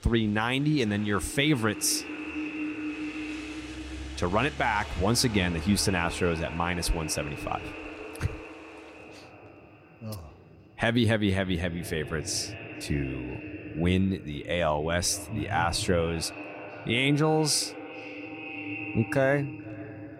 390 and then your favorites to run it back once again the Houston Astros at minus 175. Oh heavy, heavy, heavy, heavy favorites to win the AL West, the Astros, the Angels. Okay.